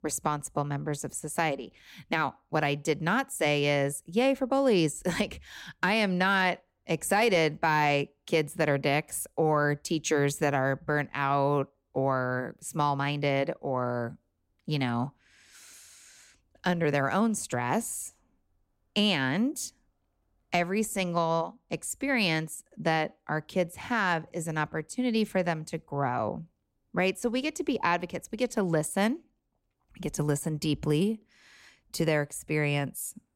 responsible members of society. Now, what I did not say is yay for bullies. Like, I am not excited by kids that are dicks or teachers that are burnt out or small minded or, you know, under their own stress. And Every single experience that our kids have is an opportunity for them to grow. Right? So we get to be advocates. We get to listen. We get to listen deeply to their experience